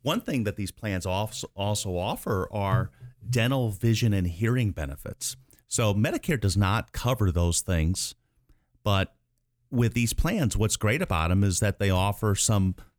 one thing that these plans also offer are dental, vision, and hearing benefits. So Medicare does not cover those things, but with these plans, what's great about them is that they offer some